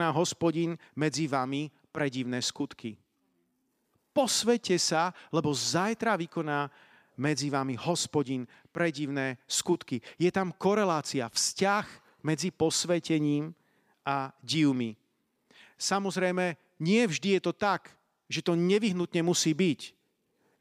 hospodin medzi vami predivné skutky. Posveďte sa, lebo zajtra vykoná medzi vami hospodin predivné skutky. Je tam korelácia, vzťah medzi posvetením a divmi. Samozrejme, nie vždy je to tak, že to nevyhnutne musí byť